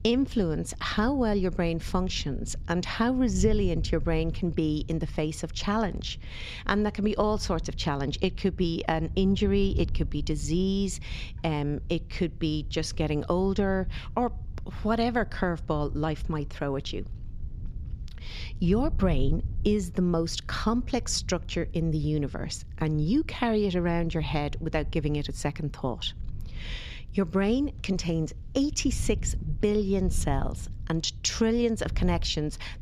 influence how well your brain functions and how resilient your brain can be in the face of challenge. And that can be all sorts of challenge. It could be an injury, it could be disease, um, it could be just getting older, or whatever curveball life might throw at you. Your brain is the most complex structure in the universe, and you carry it around your head without giving it a second thought. Your brain contains 86 billion cells and trillions of connections